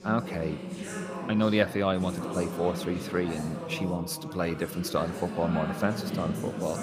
okay i know the fai wanted to play four three three, and she wants to play a different style of football more defensive style of football